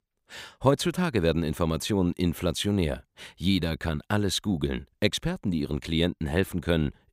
Heutzutage werden Informationen inflationär. Jeder kann alles googeln. Experten, die ihren Klienten helfen können,